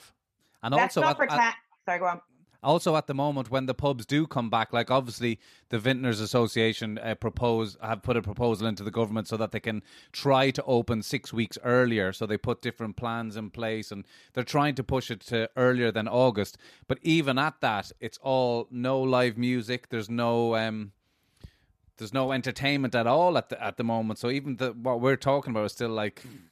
And know, th- for example. Ta- th- Sorry, go on. Also, at the moment, when the pubs do come back, like obviously the Vintners Association uh, propose have put a proposal into the government so that they can try to open six weeks earlier. So they put different plans in place, and they're trying to push it to earlier than August. But even at that, it's all no live music. There's no um there's no entertainment at all at the at the moment. So even the what we're talking about is still like.